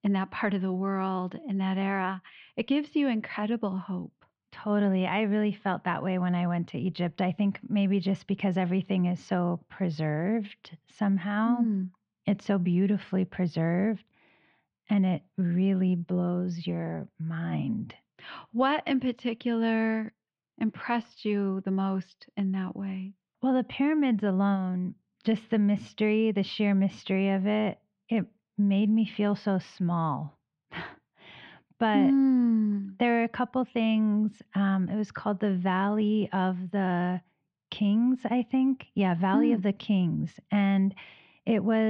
in that part of the world in that era it gives you incredible hope totally i really felt that way when i went to egypt i think maybe just because everything is so preserved somehow mm. it's so beautifully preserved and it really blows your mind what in particular impressed you the most in that way well the pyramids alone just the mystery the sheer mystery of it it made me feel so small. but mm. there are a couple things. Um, it was called the Valley of the Kings, I think, yeah, Valley mm. of the Kings. And it